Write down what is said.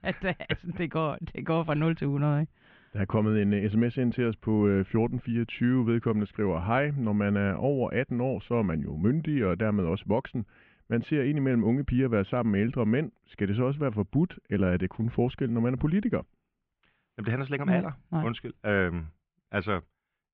krop. Ja, det, altså, det, går, det går fra 0 til 100, ikke? Der er kommet en uh, sms ind til os på uh, 1424. Vedkommende skriver hej. Når man er over 18 år, så er man jo myndig og dermed også voksen. Man ser indimellem unge piger være sammen med ældre mænd. Skal det så også være forbudt, eller er det kun forskel, når man er politiker? Jamen, det handler slet ikke om Nej. alder. Undskyld. Øhm, altså,